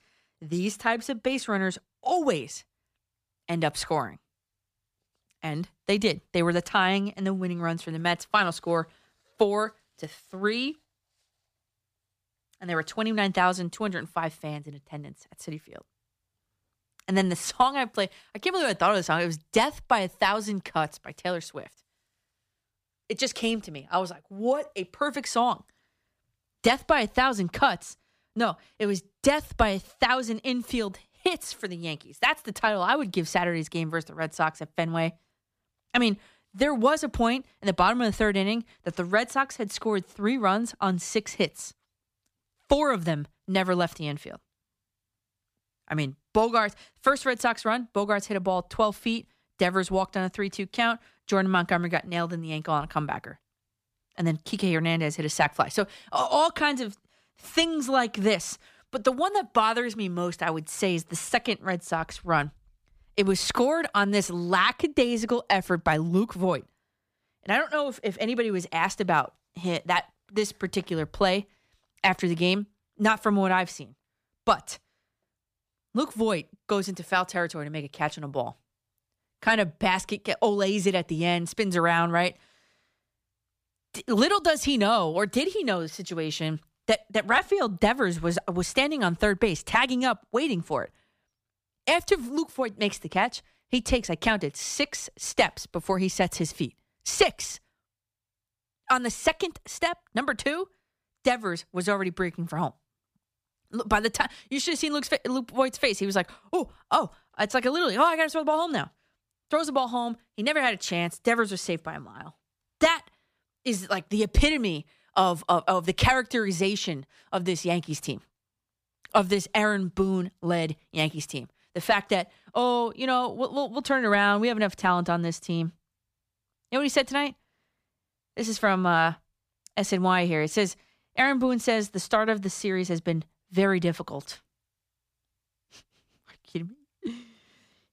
these types of base runners always end up scoring, and they did. They were the tying and the winning runs for the Mets. Final score, four to three. And there were twenty nine thousand two hundred five fans in attendance at City Field. And then the song I played—I can't believe I thought of the song. It was "Death by a Thousand Cuts" by Taylor Swift. It just came to me. I was like, "What a perfect song!" "Death by a Thousand Cuts." No, it was death by a thousand infield hits for the Yankees. That's the title I would give Saturday's game versus the Red Sox at Fenway. I mean, there was a point in the bottom of the third inning that the Red Sox had scored three runs on six hits. Four of them never left the infield. I mean, Bogart's first Red Sox run, Bogart's hit a ball 12 feet. Devers walked on a 3 2 count. Jordan Montgomery got nailed in the ankle on a comebacker. And then Kike Hernandez hit a sack fly. So all kinds of. Things like this. But the one that bothers me most, I would say, is the second Red Sox run. It was scored on this lackadaisical effort by Luke Voigt. And I don't know if, if anybody was asked about that this particular play after the game. Not from what I've seen. But Luke Voigt goes into foul territory to make a catch on a ball, kind of basket lays it at the end, spins around, right? Little does he know, or did he know the situation? That, that Raphael Devers was was standing on third base, tagging up, waiting for it. After Luke Voigt makes the catch, he takes, I counted, six steps before he sets his feet. Six. On the second step, number two, Devers was already breaking for home. By the time, you should have seen Luke's, Luke Voigt's face. He was like, oh, oh, it's like a literally, oh, I gotta throw the ball home now. Throws the ball home. He never had a chance. Devers was safe by a mile. That is like the epitome. Of, of of the characterization of this Yankees team, of this Aaron Boone led Yankees team. The fact that, oh, you know, we'll, we'll, we'll turn it around. We have enough talent on this team. You know what he said tonight? This is from uh, SNY here. It says Aaron Boone says the start of the series has been very difficult. are you kidding me?